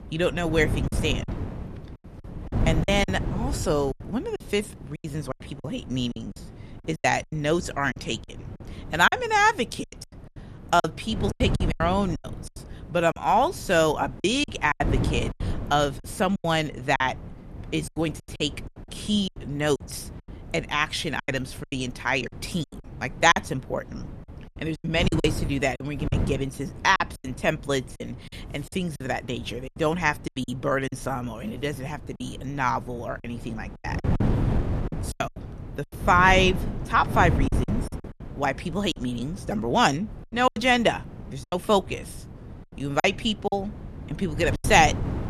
you don't know where things stand and then, also, one of the fifth reasons why people hate meetings is that notes aren't taken. And I'm an advocate of people taking their own notes, but I'm also a big advocate of someone that is going to take key notes and action items for the entire team. Like, that's important. And there's many ways to do that, and we're going to get into apps and templates and and things of that nature. They don't have to be burdensome, or and it doesn't have to be a novel or anything like that. So the five top five reasons why people hate meetings: number one, no agenda. There's no focus. You invite people, and people get upset